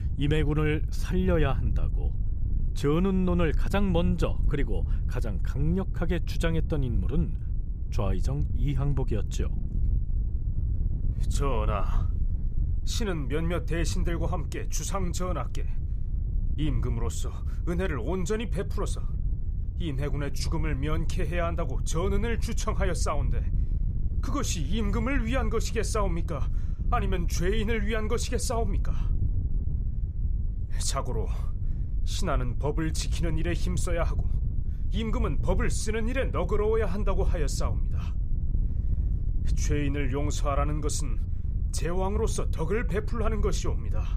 이매군을 살려야 한다고. 전운론을 가장 먼저 그리고 가장 강력하게 주장했던 인물은 좌이정 이항복이었지요. 전하, 신은 몇몇 대신들과 함께 주상 전하께 임금으로서 은혜를 온전히 베풀어서 임해군의 죽음을 면케 해야 한다고 전운을 주청하여 싸운데 그것이 임금을 위한 것이겠사옵니까? 아니면 죄인을 위한 것이겠사옵니까? 자고로. 신하는 법을 지키는 일에 힘써야 하고, 임금은 법을 쓰는 일에 너그러워야 한다고 하여 싸웁니다. 죄인을 용서하라는 것은 제왕으로서 덕을 베풀 하는 것이옵니다.